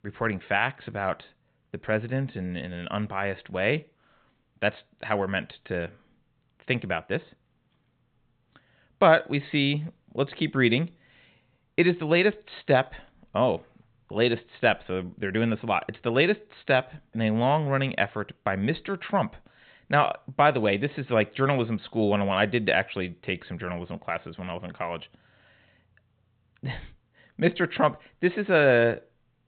reporting facts about the president in, in an unbiased way? That's how we're meant to think about this but we see let's keep reading it is the latest step oh the latest step so they're doing this a lot it's the latest step in a long-running effort by mr trump now by the way this is like journalism school 101 i did actually take some journalism classes when i was in college mr trump this is a